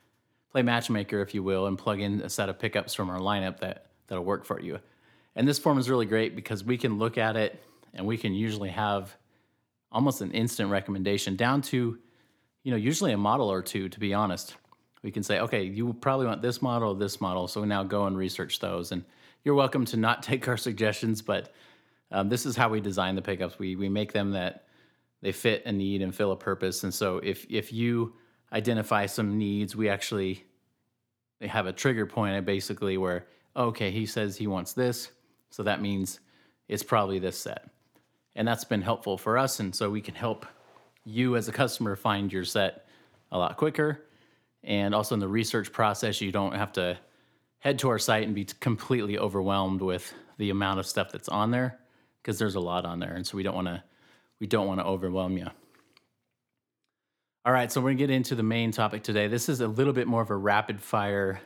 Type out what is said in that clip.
play matchmaker, if you will, and plug in a set of pickups from our lineup that, that'll work for you. And this form is really great because we can look at it and we can usually have Almost an instant recommendation, down to, you know, usually a model or two. To be honest, we can say, okay, you probably want this model or this model. So now go and research those. And you're welcome to not take our suggestions, but um, this is how we design the pickups. We, we make them that they fit a need and fill a purpose. And so if if you identify some needs, we actually they have a trigger point basically where okay, he says he wants this, so that means it's probably this set. And that's been helpful for us. And so we can help you as a customer find your set a lot quicker. And also in the research process, you don't have to head to our site and be completely overwhelmed with the amount of stuff that's on there because there's a lot on there. And so we don't, wanna, we don't wanna overwhelm you. All right, so we're gonna get into the main topic today. This is a little bit more of a rapid fire